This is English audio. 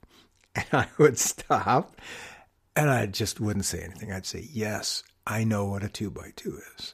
And I would stop, and I just wouldn't say anything. I'd say, Yes, I know what a two by two is.